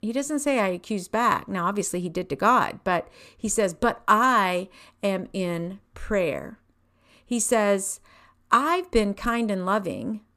he doesn't say, I accuse back. Now, obviously, he did to God, but he says, But I am in prayer. He says, I've been kind and loving,